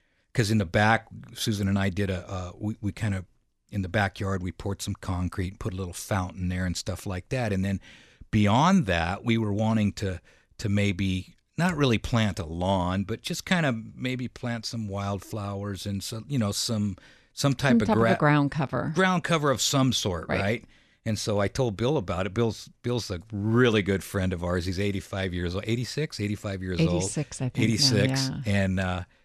in the back, Susan and I did a uh, we we kind of in the backyard we poured some concrete, put a little fountain there, and stuff like that. And then beyond that, we were wanting to to maybe not really plant a lawn, but just kind of maybe plant some wildflowers and some you know some some type type of of ground cover, ground cover of some sort, Right. right? And so I told Bill about it. Bill's Bill's a really good friend of ours. He's 85 years old. 86, 85 years 86, old. Eighty six, I think. Eighty-six. Yeah,